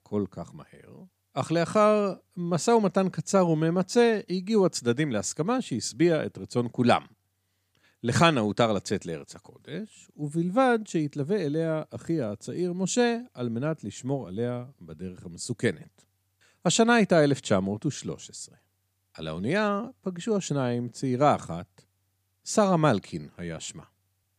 כל כך מהר, אך לאחר משא ומתן קצר וממצה, הגיעו הצדדים להסכמה שהשביעה את רצון כולם. לכאן הותר לצאת לארץ הקודש, ובלבד שהתלווה אליה אחיה הצעיר, משה, על מנת לשמור עליה בדרך המסוכנת. השנה הייתה 1913. על האונייה פגשו השניים צעירה אחת, שרה מלקין היה שמה.